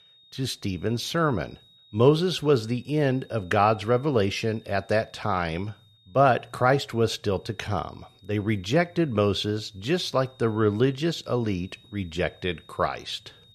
to Stephen's sermon. Moses was the end of God's revelation at that time. But Christ was still to come. They rejected Moses just like the religious elite rejected Christ.